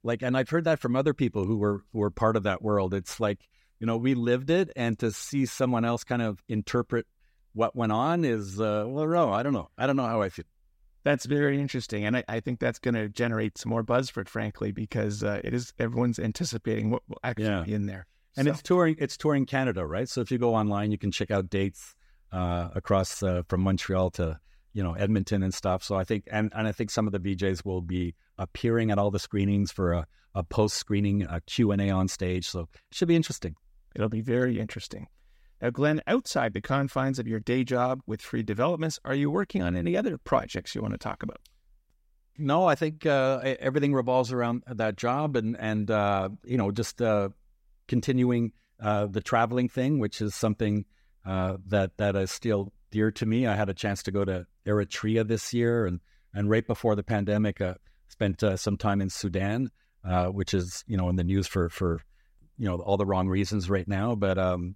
Like, and I've heard that from other people who were, who were part of that world. It's like, you know, we lived it and to see someone else kind of interpret what went on is, uh, well, no, I don't know. I don't know how I feel. That's very interesting. And I, I think that's going to generate some more buzz for it, frankly, because, uh, it is, everyone's anticipating what will actually yeah. be in there. And so. it's touring. It's touring Canada, right? So if you go online, you can check out dates uh, across uh, from Montreal to you know Edmonton and stuff. So I think and, and I think some of the VJs will be appearing at all the screenings for a post screening Q and A, a Q&A on stage. So it should be interesting. It'll be very interesting. Now, Glenn, outside the confines of your day job with free developments, are you working on any other projects you want to talk about? No, I think uh, everything revolves around that job and and uh, you know just. Uh, Continuing uh, the traveling thing, which is something uh, that that is still dear to me. I had a chance to go to Eritrea this year, and, and right before the pandemic, uh, spent uh, some time in Sudan, uh, which is you know in the news for, for you know all the wrong reasons right now. But um,